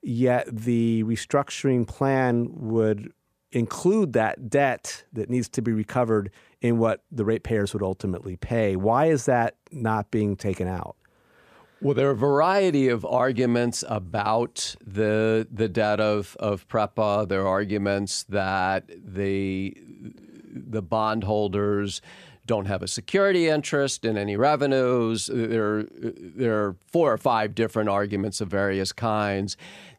yet the restructuring plan would include that debt that needs to be recovered in what the ratepayers would ultimately pay. Why is that not being taken out? Well, there are a variety of arguments about the the debt of of Prepa. There are arguments that the, the bondholders don't have a security interest in any revenues there there are four or five different arguments of various kinds